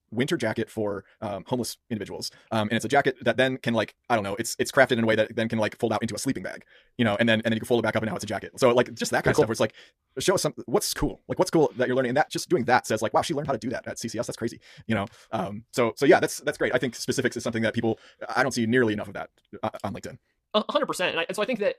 winter jacket for um homeless individuals. Um and it's a jacket that then can like, I don't know, it's it's crafted in a way that then can like fold out into a sleeping bag. You know, and then and then you can fold it back up and now it's a jacket. So like just that kind Pretty of cool. stuff where it's like show us some what's cool. Like what's cool that you're learning. And that just doing that says like, wow, she learned how to do that at CCS. That's crazy. You know? Um so, so yeah, that's that's great. I think specifics is something that people, I don't see nearly enough of that on LinkedIn. hundred percent, and I and so I think that